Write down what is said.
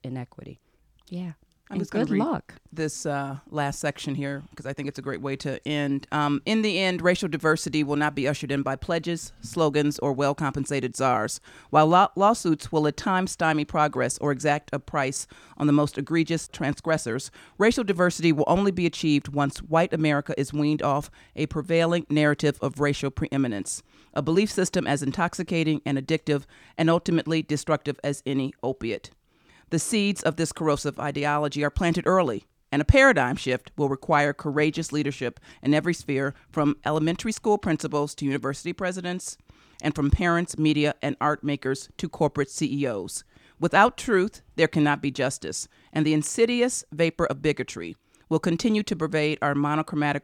inequity yeah I was going to read luck. this uh, last section here because I think it's a great way to end. Um, in the end, racial diversity will not be ushered in by pledges, slogans, or well-compensated czars. While law- lawsuits will at times stymie progress or exact a price on the most egregious transgressors, racial diversity will only be achieved once white America is weaned off a prevailing narrative of racial preeminence—a belief system as intoxicating and addictive, and ultimately destructive as any opiate. The seeds of this corrosive ideology are planted early, and a paradigm shift will require courageous leadership in every sphere from elementary school principals to university presidents, and from parents, media, and art makers to corporate CEOs. Without truth, there cannot be justice, and the insidious vapor of bigotry will continue to pervade our